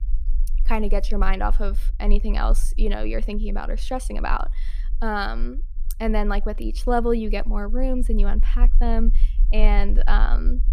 kind of get your mind off of anything else, you know, you're thinking about or stressing about. Um, and then like with each level, you get more rooms and you unpack them. And um,